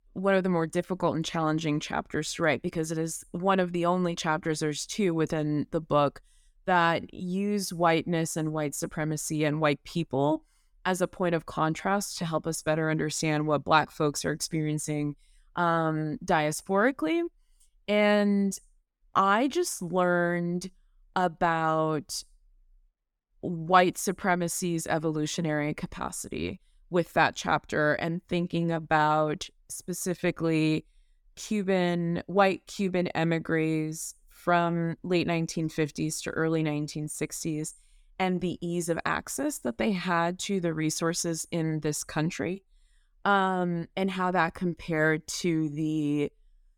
one of the more difficult and challenging chapters to write because it is one of the only chapters there's two within the book that use whiteness and white supremacy and white people as a point of contrast to help us better understand what black folks are experiencing um, diasporically and I just learned about white supremacy's evolutionary capacity with that chapter and thinking about specifically Cuban, white Cuban emigres from late 1950s to early 1960s and the ease of access that they had to the resources in this country um, and how that compared to the,